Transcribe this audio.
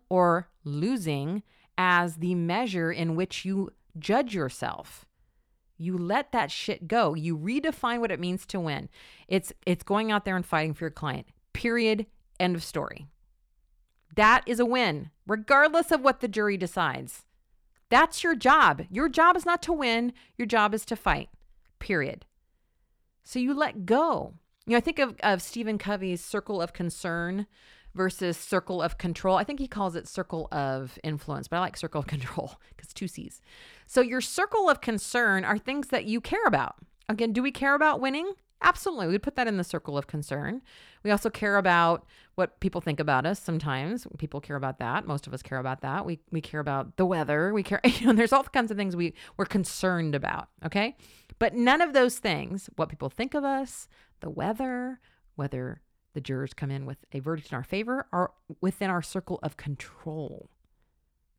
or losing as the measure in which you judge yourself you let that shit go you redefine what it means to win it's it's going out there and fighting for your client period end of story that is a win regardless of what the jury decides that's your job your job is not to win your job is to fight period so you let go you know, I think of of Stephen Covey's circle of concern versus circle of control. I think he calls it circle of influence, but I like circle of control because two C's. So your circle of concern are things that you care about. Again, do we care about winning? Absolutely. We put that in the circle of concern. We also care about what people think about us sometimes. People care about that. Most of us care about that. We we care about the weather. We care, you know, there's all kinds of things we we're concerned about. Okay. But none of those things, what people think of us, the weather whether the jurors come in with a verdict in our favor are within our circle of control